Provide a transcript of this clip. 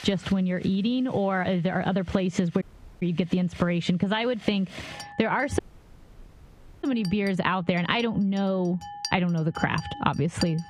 just when you're eating or there are other places where you get the inspiration. Cause I would think there are so many beers out there and I don't know I don't know the craft, obviously,